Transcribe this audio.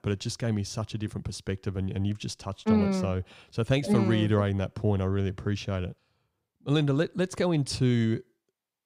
but it just gave me such a different perspective and, and you've just touched mm. on it. So, so thanks for reiterating mm. that point. I really appreciate it. Melinda, let, let's go into –